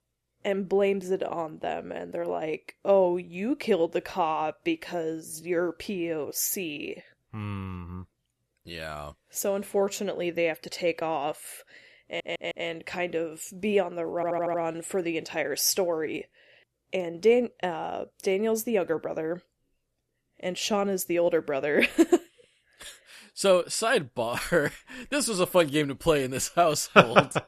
and blames it on them. And they're like, oh, you killed the cop because you're POC. Hmm. Yeah. So unfortunately, they have to take off and kind of be on the run for the entire story. And Dan- uh, Daniel's the younger brother, and Sean is the older brother. So, sidebar. This was a fun game to play in this household, uh,